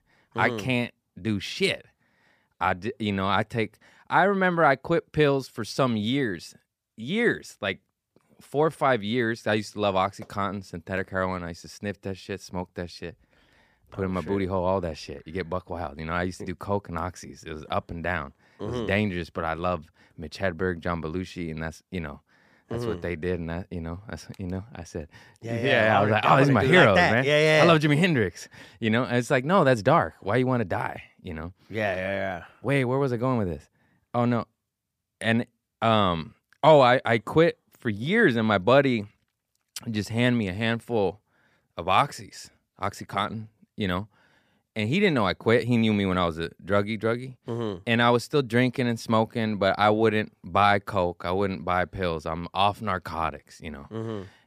i can't do shit i you know i take i remember i quit pills for some years years like Four or five years, I used to love oxycontin, synthetic heroin. I used to sniff that shit, smoke that shit, put oh, in my true. booty hole. All that shit, you get buck wild, you know. I used to do coke and oxy's. It was up and down. It was mm-hmm. dangerous, but I love Mitch Hedberg, John Belushi, and that's you know, that's mm-hmm. what they did, and that you know, I, you know, I said, yeah, yeah, yeah, yeah. I was I like, oh, these my hero, like man. Yeah, yeah. I love yeah. Jimi Hendrix, you know. And it's like, no, that's dark. Why you want to die? You know. Yeah, yeah, yeah. Wait, where was I going with this? Oh no, and um, oh, I I quit. For years, and my buddy just handed me a handful of Oxy's, Oxycontin, you know. And he didn't know I quit. He knew me when I was a druggy druggy, mm-hmm. And I was still drinking and smoking, but I wouldn't buy Coke. I wouldn't buy pills. I'm off narcotics, you know. Mm-hmm.